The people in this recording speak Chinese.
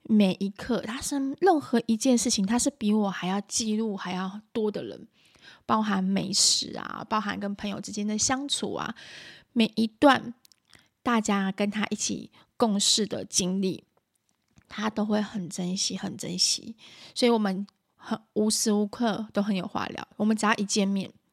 每一刻，他是任何一件事情，他是比我还要记录还要多的人，包含美食啊，包含跟朋友之间的相处啊，每一段大家跟他一起共事的经历，他都会很珍惜、很珍惜。所以，我们。很无时无刻都很有话聊，我们只要一见面